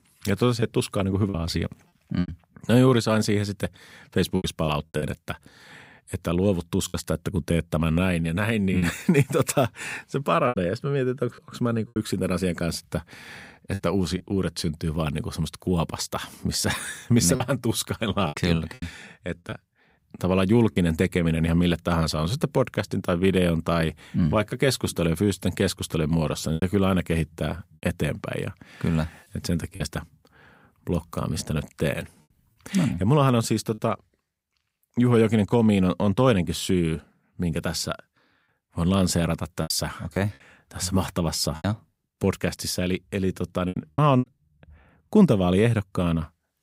ja tosiaan se, että on niin hyvä asia. Mm. No juuri sain siihen sitten Facebookissa palautteen, että, että luovut tuskasta, että kun teet tämän näin ja näin, niin, mm. niin tuota, se paranee. Ja sitten mä mietin, että onko mä niin kuin yksin tämän asian kanssa, että, että uusi, uudet syntyy vaan niin kuin semmoista kuopasta, missä, missä mm. vähän tuskaillaan. Kyllä, kyllä. Että tavallaan julkinen tekeminen ihan mille tahansa, on sitten podcastin tai videon tai mm. vaikka keskustelujen, fyysisten keskustelujen muodossa, niin se kyllä aina kehittää eteenpäin ja kyllä. Että sen takia sitä blokkaamista nyt teen. No. Ja mullahan on siis tota, Juho Jokinen komiin on, on, toinenkin syy, minkä tässä voin lanseerata tässä, okay. tässä mahtavassa no. podcastissa. Eli, eli tota, niin, mä oon kuntavaaliehdokkaana